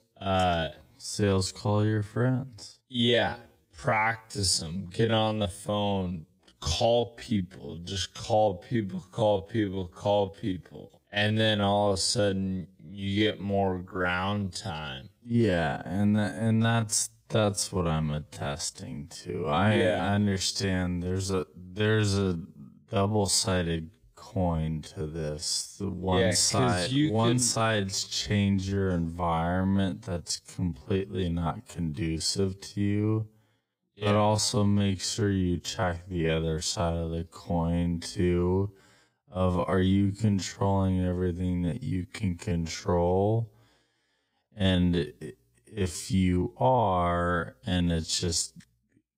uh, sales call your friends. Yeah, practice them. Get on the phone. Call people. Just call people. Call people. Call people. And then all of a sudden, you get more ground time. Yeah, and and that's that's what I'm attesting to. I yeah. understand there's a there's a double sided coin to this. The one yeah, side you one can, side's change your environment that's completely not conducive to you. But yeah. also make sure you check the other side of the coin too. Of are you controlling everything that you can control? And if you are, and it's just